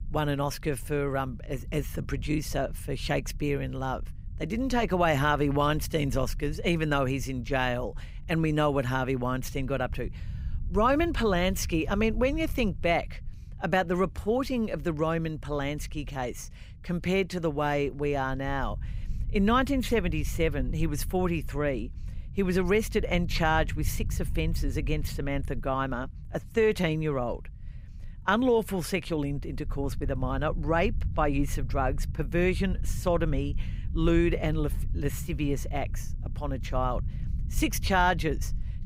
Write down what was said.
Won an Oscar for, um, as, as the producer for Shakespeare in Love. They didn't take away Harvey Weinstein's Oscars, even though he's in jail and we know what Harvey Weinstein got up to. Roman Polanski, I mean, when you think back about the reporting of the Roman Polanski case compared to the way we are now, in 1977, he was 43. He was arrested and charged with six offences against Samantha Geimer, a 13 year old. Unlawful sexual intercourse with a minor, rape by use of drugs, perversion, sodomy, lewd and la- lascivious acts upon a child—six charges.